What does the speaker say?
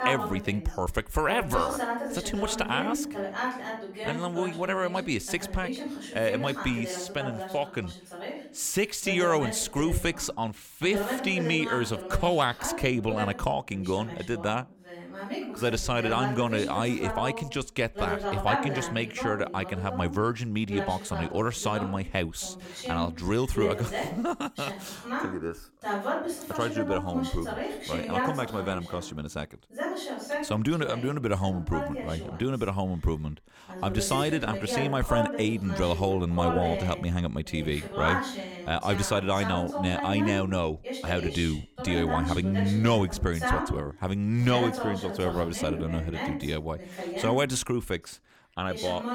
everything perfect forever. Is that too much to ask? And whatever, it might be a six pack. Uh, it might be spending fucking 60 euro in screw fix on 50 meters of coax cable and a caulking gun. I did that because i decided i'm gonna I, if i can just get that if i can just make sure that i can have my virgin media box on the other side of my house and i'll drill through i will tell you this i tried to do a bit of home improvement right and i'll come back to my venom costume in a second so I'm doing, I'm doing a bit of home improvement right i'm doing a bit of home improvement i've decided after seeing my friend aiden drill a hole in my wall to help me hang up my tv right uh, i've decided i know now i now know how to do DIY having no experience whatsoever. Having no experience whatsoever, i decided I don't know how to do DIY. So I went to Screwfix and I bought